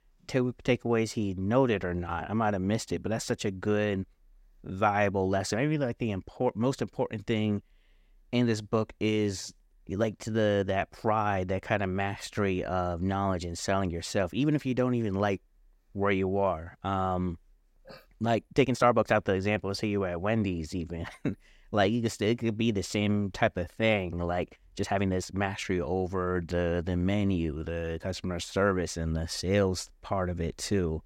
takeaways he noted or not. I might have missed it, but that's such a good, viable lesson. Maybe really like the import, most important thing in this book is you like to the, that pride, that kind of mastery of knowledge and selling yourself, even if you don't even like where you are. um Like taking Starbucks out the example, say you at Wendy's, even like you could it could be the same type of thing. Like, just having this mastery over the the menu the customer service and the sales part of it too